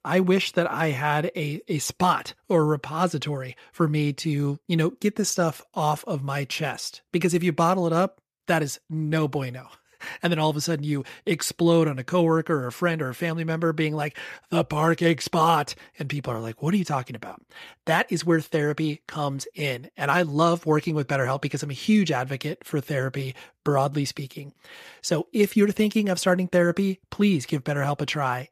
I wish that I had a a spot or a repository for me to, you know, get this stuff off of my chest. Because if you bottle it up, that is no bueno. And then all of a sudden, you explode on a coworker or a friend or a family member being like, the parking spot. And people are like, what are you talking about? That is where therapy comes in. And I love working with BetterHelp because I'm a huge advocate for therapy, broadly speaking. So if you're thinking of starting therapy, please give BetterHelp a try.